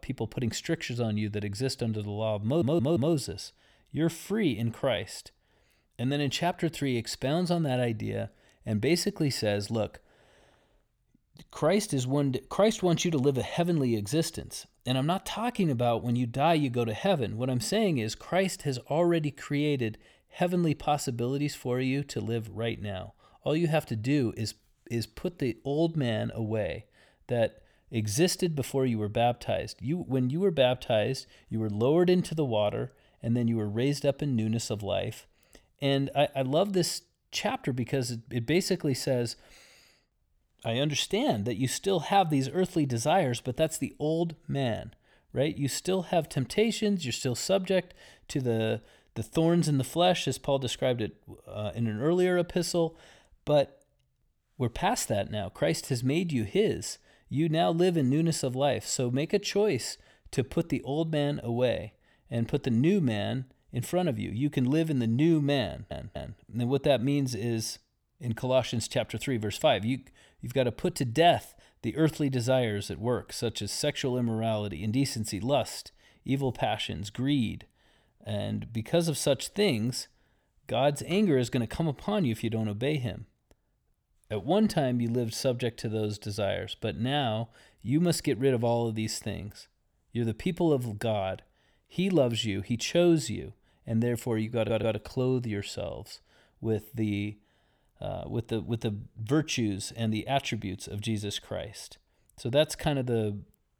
people putting strictures on you that exist under the law of Moses? You're free in Christ. And then in chapter three, expounds on that idea and basically says, Look, Christ, is one, Christ wants you to live a heavenly existence. And I'm not talking about when you die, you go to heaven. What I'm saying is, Christ has already created heavenly possibilities for you to live right now. All you have to do is, is put the old man away that existed before you were baptized. You, when you were baptized, you were lowered into the water and then you were raised up in newness of life. And I, I love this chapter because it basically says, "I understand that you still have these earthly desires, but that's the old man, right? You still have temptations. You're still subject to the the thorns in the flesh, as Paul described it uh, in an earlier epistle. But we're past that now. Christ has made you His. You now live in newness of life. So make a choice to put the old man away and put the new man." in front of you you can live in the new man and what that means is in colossians chapter three verse five you, you've got to put to death the earthly desires at work such as sexual immorality indecency lust evil passions greed. and because of such things god's anger is going to come upon you if you don't obey him at one time you lived subject to those desires but now you must get rid of all of these things you're the people of god he loves you he chose you. And therefore, you have got to clothe yourselves with the uh, with the with the virtues and the attributes of Jesus Christ. So that's kind of the